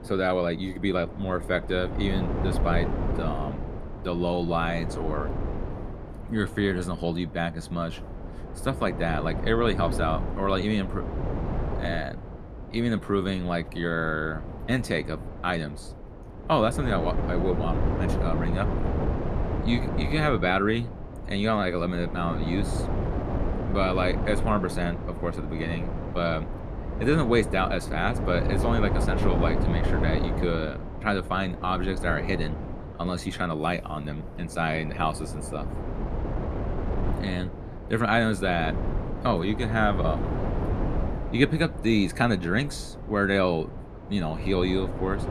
so that way like you could be like more effective even despite um, the low lights or your fear doesn't hold you back as much stuff like that like it really helps out or like even improve and, even improving like your intake of items. Oh, that's something I w- i would want to mention, uh, bring up. You you can have a battery and you got like a limited amount of use, but like it's 100%, of course, at the beginning, but it doesn't waste out as fast. But it's only like a central light to make sure that you could try to find objects that are hidden unless you're trying to light on them inside the houses and stuff. And different items that, oh, you can have, um, you can pick up these kind of drinks where they'll, you know, heal you. Of course,